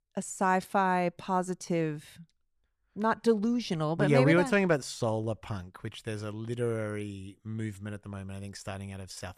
a sci-fi positive, not delusional, but well, yeah, maybe we that. were talking about solar punk, which there's a literary movement at the moment. I think starting out of